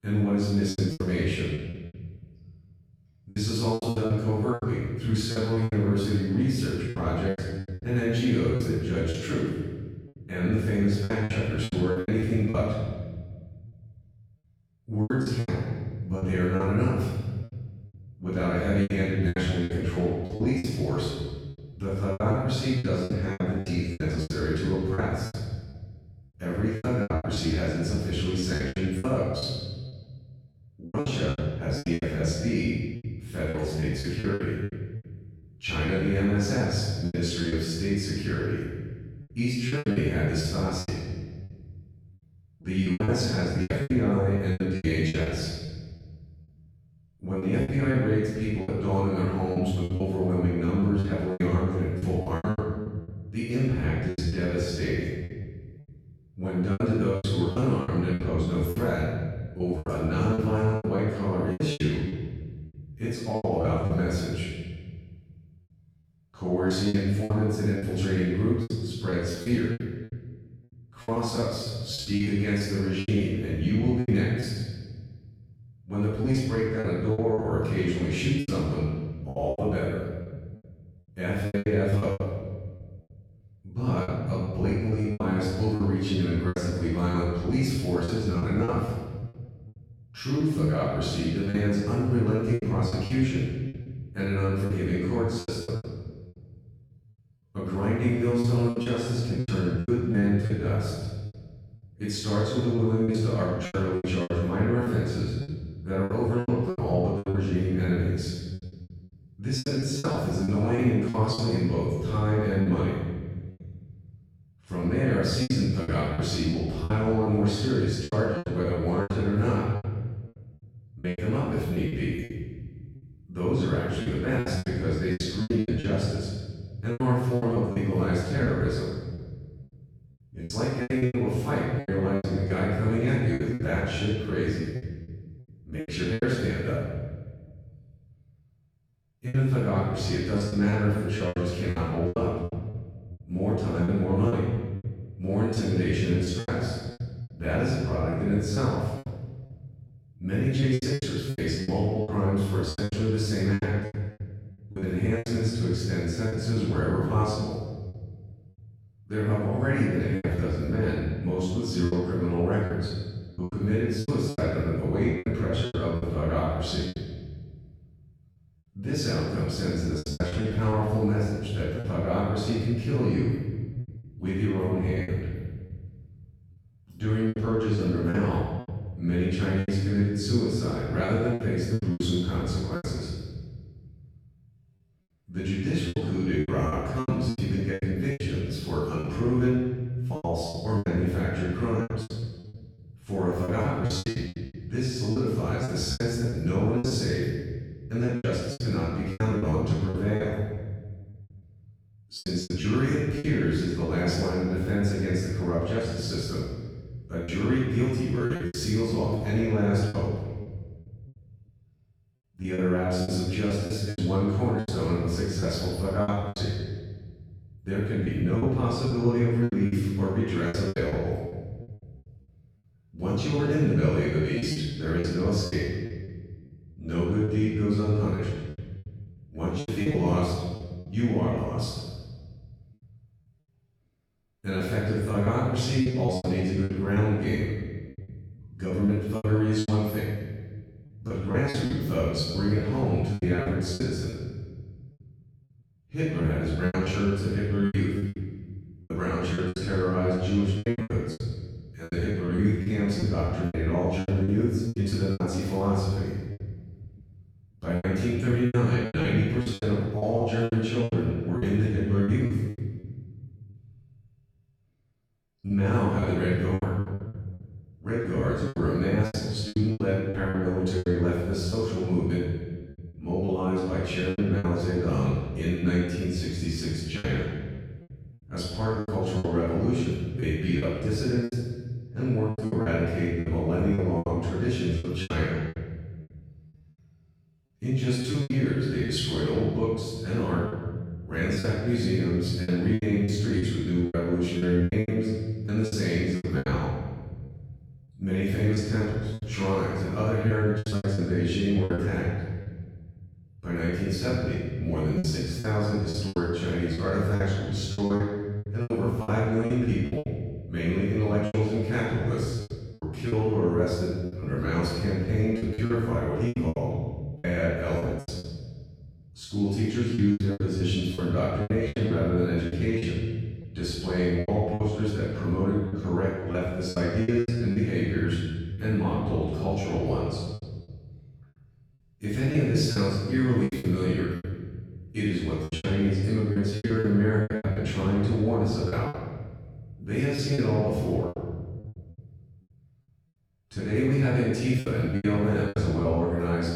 And what is misinformation? This is also done covertly through several university research projects and NGOs that judge truth, and the famous fact checkers who are anything but. Words count, but they are not enough. Without a heavy handed nationally controlled police force, the thugocracy doesn't have the teeth necessary to oppress. Every thugocracy has its officially sanctioned thugs. Russia has the FSB, Federal State Security. China, the MSS, Ministry of State Security. East Germany had the Stasi. The U.S. has the FBI and the DHS. When the FBI raids people at dawn in their homes with overwhelming numbers heavily armed and in full armor, the impact is devastating. When done to those who are unarmed and pose no threat, over a nonviolent white collar issue, it's all about the message. Coercing informants and infiltrating groups spreads fear. Cross us, speak against the regime, and you will be next. When the police break down a door or occasionally shoot someone, all the better. FAFO. But a blatantly biased, overreaching, and aggressively violent police force is not enough. True thugocracy demands unrelenting prosecution and an unforgiving court system. A grinding millstone of justice can turn good men to dust. It starts with a willingness to arbitrarily charge minor offenses that are overlooked on all but the regime enemies. This in itself is annoying and costly in both time and money. From there, seasoned thugocracy will pile on more serious charges, whether warranted or not. Make them up if need be. Those are actually the best because they scream injustice and are a form of legalized terrorism. It's like getting into a fight and realizing the guy coming at you is batshit crazy. Makes your hair stand up. In a thugocracy, it doesn't matter if the charges cannot hold up. More time and more money. More intimidation and stress. That is a product in itself. Many J 6ers faced multiple crimes for essentially the same act, with enhancements to extend sentences wherever possible. There have already been a half dozen men, most with zero criminal records, who committed suicide under the weight and pressure of the thugocracy. This outcome sends an especially powerful message that the thugocracy can kill you with your own hand. During the purges under Mao, Many Chinese committed suicide rather than face the gruesome consequences. The judicial coup de grace comes if you can get convictions for unproven, false, or manufactured crimes. For a thugocracy, this solidifies the sense that no one is safe and that justice cannot be counted on to prevail. Since a jury of peers is the last line of defense against the corrupt justice system, a jury guilty verdict seals off any last hope. The utter absence of justice is one cornerstone of a successful phagocracy. There can be no possibility of relief or redress available. Once you are in the belly of the beast, there is no escape. No good deed goes unpunished. Once you feel lost, you are lost. An effective thugocracy also needs a good ground game. Government thuggery is one thing, but grassroots thugs bring it home to the average citizen. Hitler had his brown shirts and Hitler youth. The brown shirts terrorized Jewish neighborhoods, and the Hitler youth camps indoctrinated all German youths into the Nazi philosophy. By 1939, 90% of all German children were in the Hitler youth. Mao had the Red Guard. Red Guards were a mass, student led, paramilitary, leftist social movement mobilized by Chairman Mao Zedong in 1966 China. As part of the Cultural Revolution, they beat up dissidents and worked to eradicate the millennia long traditions of China. In just two years, they destroyed old books and art, ransacked museums, and renamed streets with new revolutionary names and the sayings of mao many famous temples shrines and other heritage sites in beijing were attacked by nineteen seventy more than six thousand historic chinese artifacts were destroyed and over five million people mainly intellectuals and capitalists were killed or arrested under mao's campaign to purify what he called bad elements. school teachers used their positions for indoctrination rather than education. Displaying wall posters that promoted correct leftist ideas and behaviors and mocked old cultural ones. If any of this sounds eerily familiar, it is what the Chinese immigrants here in America have been trying to warn us about. They have seen it all before. Today we have Antifa and BLM as a well organized,